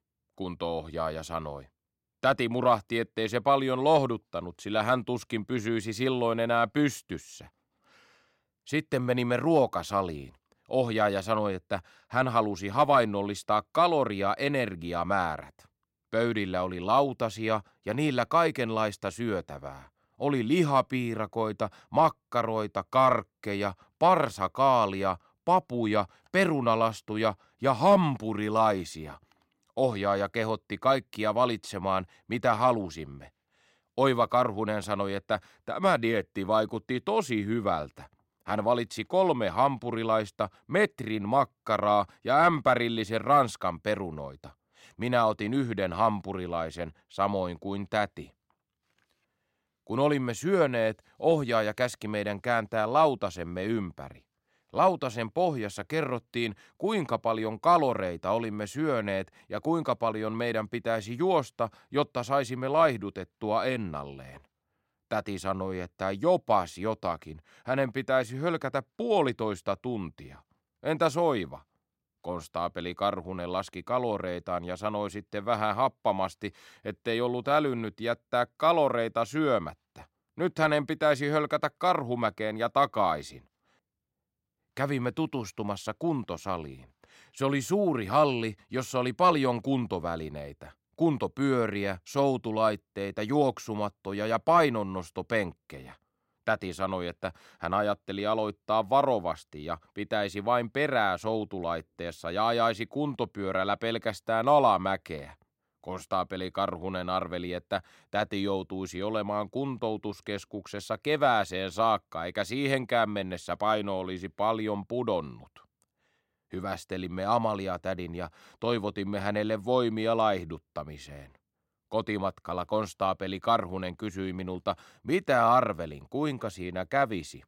kuntoohjaaja sanoi. Täti murahti, ettei se paljon lohduttanut, sillä hän tuskin pysyisi silloin enää pystyssä. Sitten menimme ruokasaliin. Ohjaaja sanoi, että hän halusi havainnollistaa kaloria-energia-määrät. Pöydillä oli lautasia ja niillä kaikenlaista syötävää. Oli lihapiirakoita, makkaroita, karkkeja, parsakaalia, papuja, perunalastuja ja hampurilaisia. Ohjaaja kehotti kaikkia valitsemaan, mitä halusimme. Oiva Karhunen sanoi, että tämä dietti vaikutti tosi hyvältä. Hän valitsi kolme hampurilaista, metrin makkaraa ja ämpärillisen Ranskan perunoita. Minä otin yhden hampurilaisen, samoin kuin täti. Kun olimme syöneet, ohjaaja käski meidän kääntää lautasemme ympäri. Lautasen pohjassa kerrottiin, kuinka paljon kaloreita olimme syöneet ja kuinka paljon meidän pitäisi juosta, jotta saisimme laihdutettua ennalleen. Täti sanoi, että jopas jotakin. Hänen pitäisi hölkätä puolitoista tuntia. Entä soiva? Konstaapeli Karhunen laski kaloreitaan ja sanoi sitten vähän happamasti, että ei ollut älynnyt jättää kaloreita syömättä. Nyt hänen pitäisi hölkätä karhumäkeen ja takaisin. Kävimme tutustumassa kuntosaliin. Se oli suuri halli, jossa oli paljon kuntovälineitä: kuntopyöriä, soutulaitteita, juoksumattoja ja painonnostopenkkejä. Täti sanoi, että hän ajatteli aloittaa varovasti ja pitäisi vain perää soutulaitteessa ja ajaisi kuntopyörällä pelkästään alamäkeä. Konstaapeli Karhunen arveli, että täti joutuisi olemaan kuntoutuskeskuksessa kevääseen saakka, eikä siihenkään mennessä paino olisi paljon pudonnut. Hyvästelimme Amalia-tädin ja toivotimme hänelle voimia laihduttamiseen. Kotimatkalla konstaapeli Karhunen kysyi minulta, mitä arvelin, kuinka siinä kävisi.